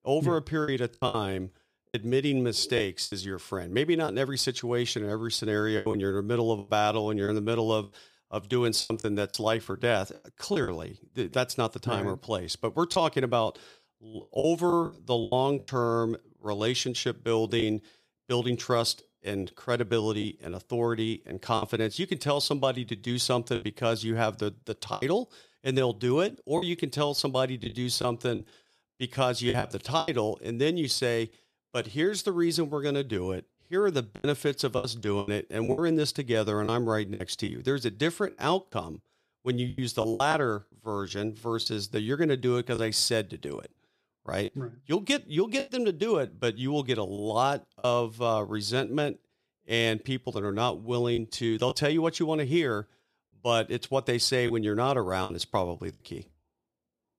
Over yeah. a period of time, admitting mistakes is your friend. Maybe not in every situation or every scenario, and you're in the middle of a battle and you're in the middle of of doing something that's life or death clearly that's not the time right. or place but we're talking about over the long term relationship building building trust and credibility and authority and confidence you can tell somebody to do something because you have the the title and they'll do it or you can tell somebody to do something because you have the title and then you say but here's the reason we're going to do it here are the benefits of us doing it, and we're in this together, and I'm right next to you. There's a different outcome when you use the latter version versus the you're going to do it because I said to do it. Right? right? You'll get you'll get them to do it, but you will get a lot of uh, resentment and people that are not willing to. They'll tell you what you want to hear, but it's what they say when you're not around is probably the key